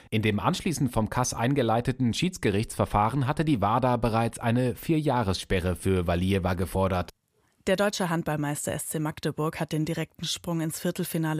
In dem anschließend vom Kass eingeleiteten Schiedsgerichtsverfahren hatte die Wada bereits eine vierjahressperre für Valieva gefordert. Der deutsche Handballmeister SC Magdeburg hat den direkten Sprung ins